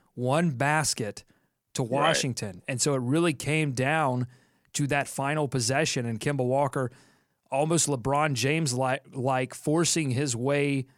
one basket to washington right. and so it really came down to that final possession and kimball walker almost lebron james like like forcing his way